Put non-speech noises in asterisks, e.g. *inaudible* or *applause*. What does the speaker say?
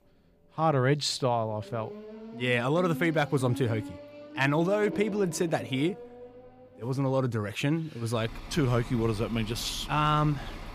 Harder edge style, I felt. Yeah, a lot of the feedback was I'm too hokey. And although people had said that here, there wasn't a lot of direction. It was like *laughs* too hokey. What does that mean? Just um,